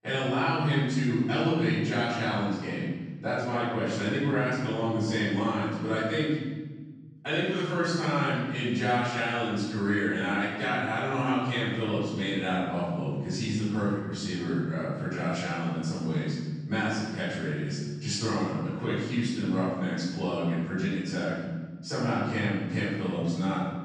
and allow him to elevate Josh Allen's game. That's my question. I think we're asking along the same lines, but I think, I think for the first time in Josh Allen's career and I got, I don't know how cam Phillips made it out of Buffalo because he's the perfect receiver uh, for Josh Allen in some ways, massive catch radius, just throwing a, a quick Houston roughnecks plug and Virginia tech. Somehow Cam Cam Phillips not